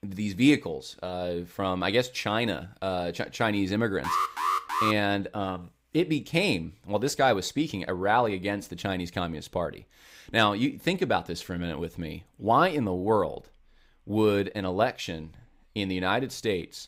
these vehicles uh, from I guess China uh, Ch- Chinese immigrants and. Um, it became while well, this guy was speaking a rally against the Chinese Communist Party. Now, you think about this for a minute with me. Why in the world would an election in the United States